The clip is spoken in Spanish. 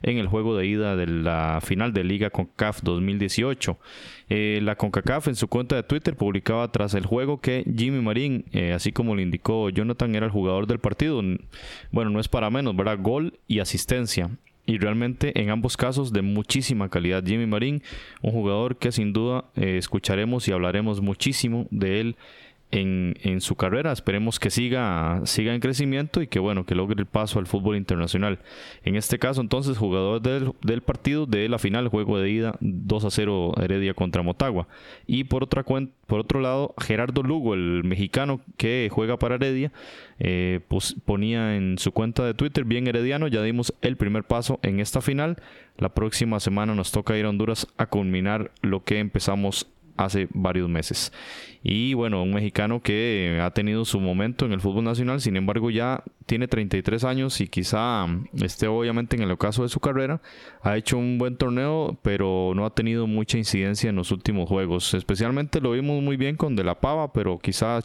en el juego de ida de la final de Liga con CAF 2018. Eh, la CONCACAF en su cuenta de Twitter publicaba tras el juego que Jimmy Marín, eh, así como le indicó Jonathan, era el jugador del partido. Bueno, no es para menos, ¿verdad? Gol y asistencia. Y realmente en ambos casos de muchísima calidad Jimmy Marín, un jugador que sin duda eh, escucharemos y hablaremos muchísimo de él. En, en su carrera, esperemos que siga, siga en crecimiento y que, bueno, que logre el paso al fútbol internacional. En este caso, entonces, jugadores del, del partido de la final, juego de ida 2 a 0, Heredia contra Motagua. Y por, otra, por otro lado, Gerardo Lugo, el mexicano que juega para Heredia, eh, pos, ponía en su cuenta de Twitter: Bien Herediano, ya dimos el primer paso en esta final. La próxima semana nos toca ir a Honduras a culminar lo que empezamos hace varios meses. Y bueno, un mexicano que ha tenido su momento en el fútbol nacional, sin embargo ya tiene 33 años y quizá esté obviamente en el ocaso de su carrera. Ha hecho un buen torneo, pero no ha tenido mucha incidencia en los últimos juegos. Especialmente lo vimos muy bien con De la Pava, pero quizá